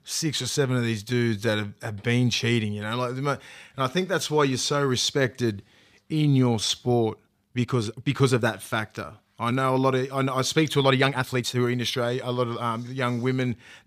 six or seven of these dudes that have, have been cheating, you know? like the most, And I think that's why you're so respected in your sport because because of that factor i know a lot of I, know, I speak to a lot of young athletes who are in australia a lot of um, young women